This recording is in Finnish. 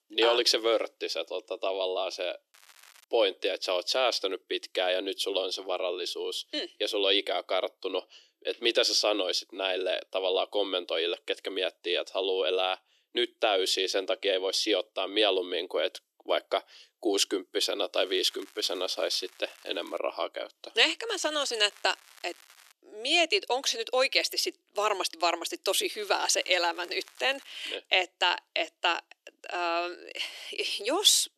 niin äh. oliko se vörttisä tuota, tavallaan se pointti, että sä oot säästänyt pitkään ja nyt sulla on se varallisuus hmm. ja sulla on ikää karttunut. Et mitä sä sanoisit näille tavallaan kommentoijille, ketkä miettii, että haluaa elää nyt täysin, sen takia ei voi sijoittaa mieluummin kuin, että vaikka 60 tai 50 tai saisi sitten enemmän rahaa käyttää. No ehkä mä sanoisin, että Mietit, onko se nyt oikeasti sitten varmasti, varmasti tosi hyvää se elämä nytten, ne. että, että äh, jos